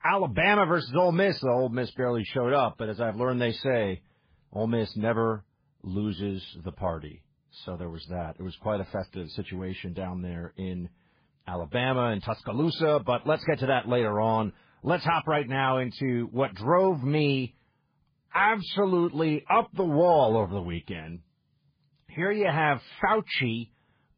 Alabama versus Ole Miss. The Ole Miss barely showed up, but as I've learned, they say, Ole Miss never loses the party. So, there was that. It was quite a festive situation down there in Alabama and Tuscaloosa, but let's get to that later on. Let's hop right now into what drove me absolutely up the wall over the weekend. Here you have Fauci